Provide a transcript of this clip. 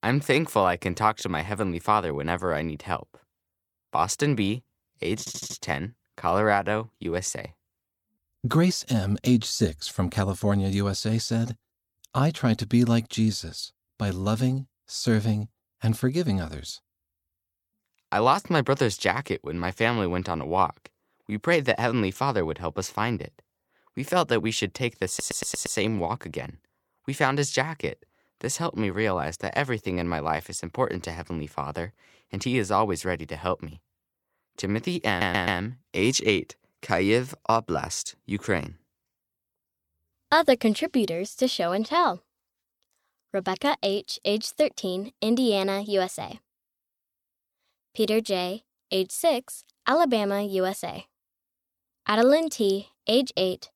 I'm thankful I can talk to my Heavenly Father whenever I need help. Boston B, age 10, Colorado, USA. Grace M., age 6, from California, USA, said, I try to be like Jesus by loving, serving, and forgiving others. I lost my brother's jacket when my family went on a walk. We prayed that Heavenly Father would help us find it. We felt that we should take the same walk again. We found his jacket. This helped me realize that everything in my life is important to Heavenly Father, and He is always ready to help me. Timothy M., age 8, Kyiv Oblast, Ukraine. Other contributors to Show and Tell Rebecca H., age 13, Indiana, USA. Peter J., age 6, Alabama, USA. Adeline T., age 8,